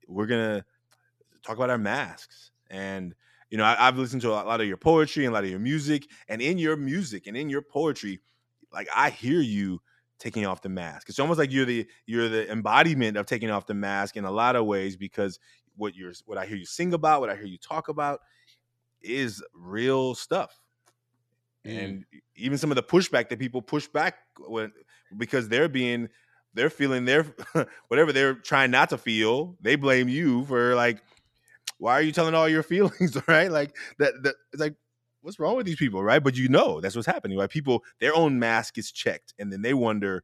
we're gonna talk about our masks. And you know, I, I've listened to a lot of your poetry and a lot of your music. And in your music and in your poetry, like I hear you taking off the mask. It's almost like you're the you're the embodiment of taking off the mask in a lot of ways because what you what i hear you sing about what i hear you talk about is real stuff mm. and even some of the pushback that people push back when because they're being they're feeling their whatever they're trying not to feel they blame you for like why are you telling all your feelings right? like that, that it's like what's wrong with these people right but you know that's what's happening why right? people their own mask is checked and then they wonder